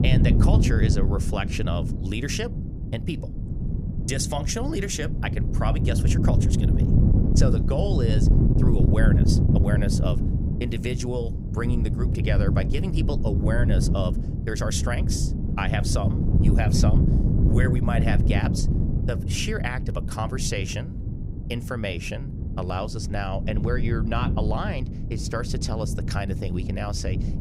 and that culture is a reflection of leadership and people. Dysfunctional leadership, I can probably guess what your culture is going to be. So, the goal is through awareness, awareness of individual, bringing the group together by giving people awareness of here's our strengths. I have some, you have some, where we might have gaps. The sheer act of a conversation, information allows us now, and where you're not aligned, it starts to tell us the kind of thing we can now say